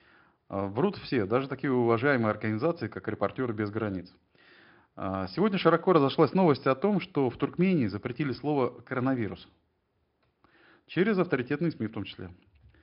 Э, врут все, даже такие уважаемые организации, как «Репортеры без границ». Э, сегодня широко разошлась новость о том, что в Туркмении запретили слово «коронавирус». Через авторитетные СМИ в том числе.